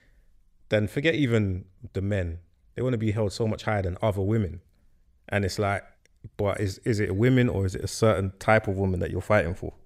than, forget even the men, they want to be held so much higher than other women. And it's like, but is, is it women or is it a certain type of woman that you're fighting for?